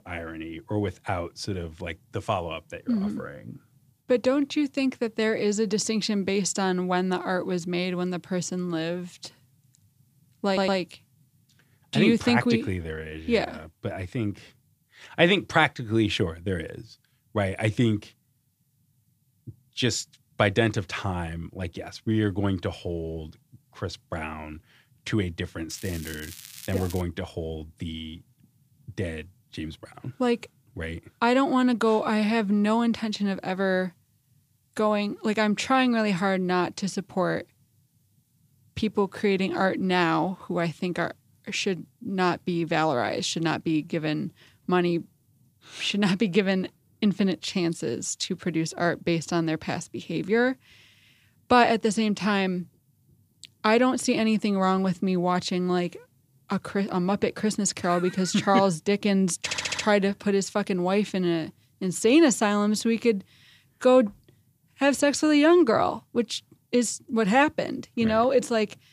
irony or without sort of like the follow up that you're mm-hmm. offering. But don't you think that there is a distinction based on when the art was made, when the person lived? Like, do I think you practically think practically we- there is? Yeah, yeah. But I think. I think practically sure there is, right? I think just by dint of time like yes, we are going to hold Chris Brown to a different standard than yeah. we're going to hold the dead James Brown. Like right. I don't want to go I have no intention of ever going like I'm trying really hard not to support people creating art now who I think are should not be valorized, should not be given Money should not be given infinite chances to produce art based on their past behavior, but at the same time, I don't see anything wrong with me watching like a a Muppet Christmas Carol because Charles Dickens tried to put his fucking wife in an insane asylum so we could go have sex with a young girl, which is what happened. You right. know, it's like